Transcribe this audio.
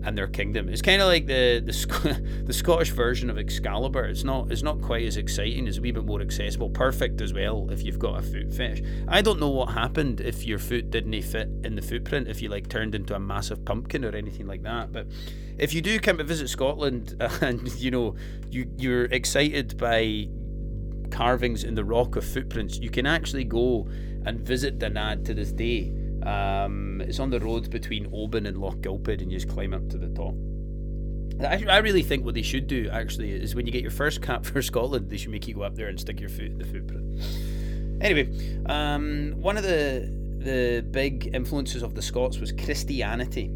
And their kingdom. It's kind of like the, the the Scottish version of Excalibur. It's not it's not quite as exciting. It's a wee bit more accessible, perfect as well if you've got a foot fetish. I don't know what happened if your foot didn't fit in the footprint, if you like turned into a massive pumpkin or anything like that. But if you do come to visit Scotland and you know, you you're excited by carvings in the rock of footprints, you can actually go and visit Danad to this day. Um, it's on the roads between oban and loch gilpid and you just climb up to the top. I, I really think what they should do actually is when you get your first cap for scotland they should make you go up there and stick your foot in the footprint. anyway, um, one of the, the big influences of the scots was christianity